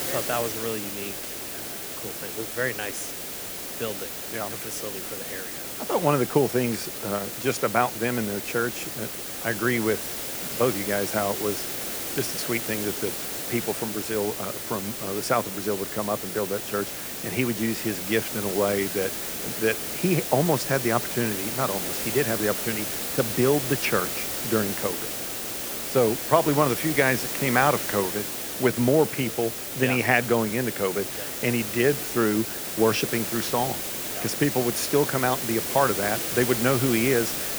was I thought that was a really unique, uh, cool thing. It was a very nice building yeah. and facility for the area. I thought one of the cool things uh, just about them and their church, uh, I agree with both you guys how it was just a sweet thing that the... People from Brazil, uh, from uh, the south of Brazil, would come up and build that church. And he would use his gift in a way that, that he almost had the opportunity not almost, he did have the opportunity to build the church during COVID. So, probably one of the few guys that came out of COVID with more people yeah. than yeah. he had going into COVID. Yeah. And he did through worshiping through song because yeah. people would still come out and be a part of that. They would know who he is.